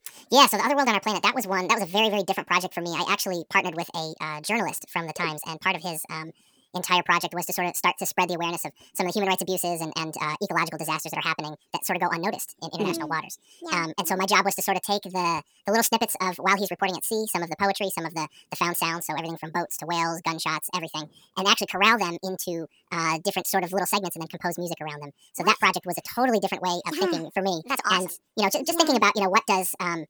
Yeah, so the other world on our planet—that was one. That was a very, very different project for me. I actually partnered with a uh, journalist from The Times, mm-hmm. and part of his um, entire project was to sort of start to spread the awareness of some of the human rights abuses and, and uh, ecological disasters that are happening that sort of go unnoticed in international mm-hmm. waters. Yeah, um, and mm-hmm. so my job was to sort of take the. The little snippets of while he's reporting at sea, some of the poetry, some of the the found sounds, so everything from boats to whales, gunshots, everything, and actually corral them into uh, different sort of little segments and then compose music around them. So what? that project was a totally different way of yeah. thinking for me. That's awesome. And you know, just, just yeah. thinking about you know what does um,